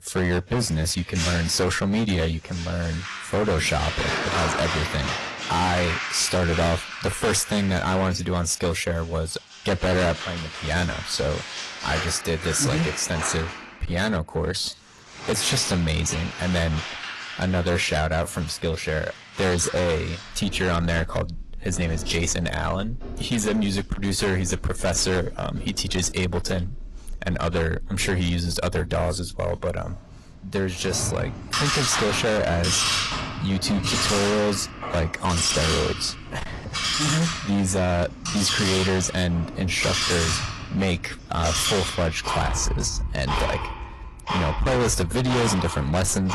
for your business. You can learn social media, you can learn Photoshop, like it has everything. I started off the first thing that I wanted to do on Skillshare was get better at playing the piano. So, I just did this mm-hmm. like extensive piano course. It's just amazing. And then another shout out from Skillshare. There's a teacher on there called his name is jason allen he's a music producer he's a professor um, he teaches ableton and other i'm sure he uses other daws as well but um, there's just like think of skillshare as youtube tutorials like on steroids mm-hmm. these, uh, these creators and instructors make uh, full-fledged classes and like you know playlist of videos and different